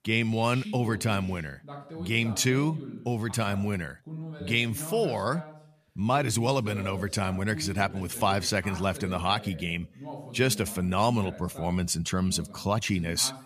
Game one, overtime winner. Game two, overtime winner. Game four, might as well have been an overtime winner because it happened with five seconds left in the hockey game. Just a phenomenal performance in terms of clutchiness.